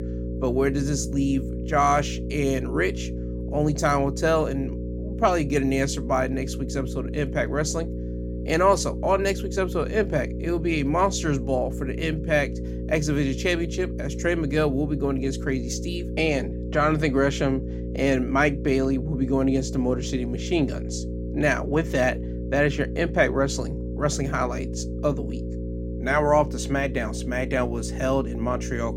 but where does this leave josh and rich only time will tell and We'll probably get an answer by next week's episode of Impact Wrestling. And also, on next week's episode of Impact, it will be a monster's ball for the Impact X Division Championship as Trey Miguel will be going against Crazy Steve and Jonathan Gresham and Mike Bailey will be going against the Motor City Machine Guns. Now, with that, that is your Impact Wrestling Wrestling Highlights of the Week. Now we're off to SmackDown. SmackDown was held in Montreal,